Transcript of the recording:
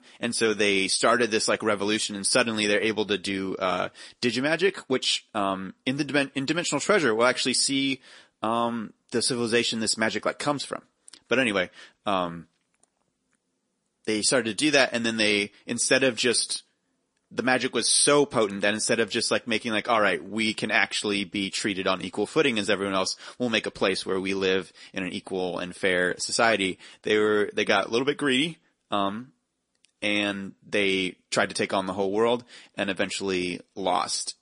And so they started this like revolution, and suddenly they're able to do uh, digimagic, which um, in the in dimensional treasure, we'll actually see um, the civilization this magic like comes from. But anyway, um, they started to do that, and then they, instead of just. The magic was so potent that instead of just like making, like, all right, we can actually be treated on equal footing as everyone else, we'll make a place where we live in an equal and fair society. They were, they got a little bit greedy um, and they tried to take on the whole world and eventually lost.